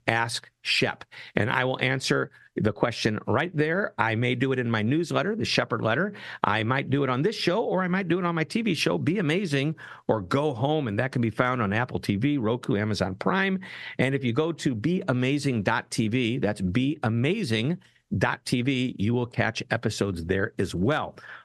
ask shep and i will answer the question right there i may do it in my newsletter the shepherd letter i might do it on this show or i might do it on my tv show be amazing or go home and that can be found on apple tv roku amazon prime and if you go to beamazing.tv that's beamazing.tv you will catch episodes there as well